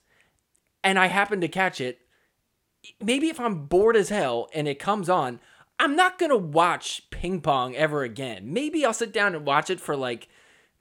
and I happen to catch it, maybe if I'm bored as hell and it comes on, I'm not gonna watch ping pong ever again. Maybe I'll sit down and watch it for like